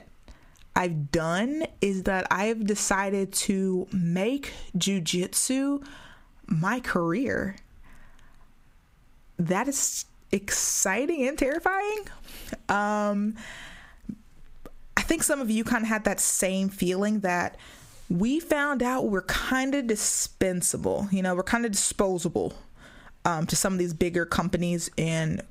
I've done is that I've decided to make jujitsu my career. That is exciting and terrifying. Um, I think some of you kind of had that same feeling that we found out we're kind of dispensable, you know, we're kind of disposable. Um, to some of these bigger companies and